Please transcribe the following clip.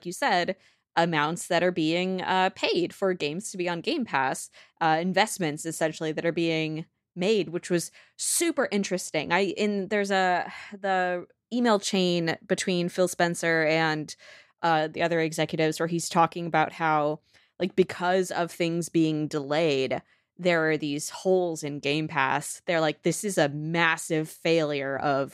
you said, amounts that are being uh, paid for games to be on Game Pass, uh, investments essentially that are being made, which was super interesting. I in there's a the email chain between Phil Spencer and uh, the other executives where he's talking about how like because of things being delayed there are these holes in game pass they're like this is a massive failure of